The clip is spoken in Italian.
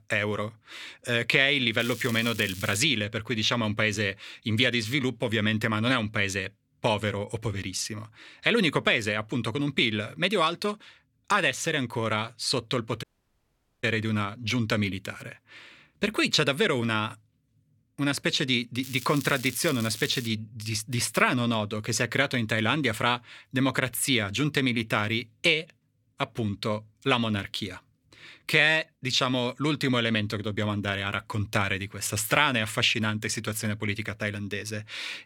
euro, eh, che è il livello più o meno del Brasile, per cui diciamo è un paese in via di sviluppo ovviamente, ma non è un paese povero o poverissimo. È l'unico paese appunto con un PIL medio alto ad essere ancora sotto il potere di una giunta militare. Per cui c'è davvero una, una specie di, di, di contraddizione, una specie di, di, di strano nodo che si è creato in Thailandia fra democrazia, giunte militari e Appunto la monarchia, che è diciamo l'ultimo elemento che dobbiamo andare a raccontare di questa strana e affascinante situazione politica thailandese.